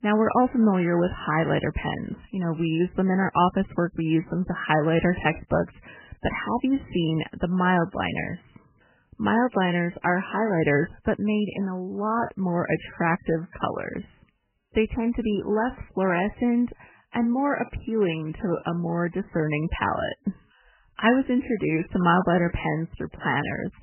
now we're all familiar with highlighter pens. You know we use them in our office work we use them to highlight our textbooks. But have you seen the mildliners? Mildliners are highlighters, but made in a lot more attractive colors. They tend to be less fluorescent. And more appealing to a more discerning palette. I was introduced to mild lighter pens through planners,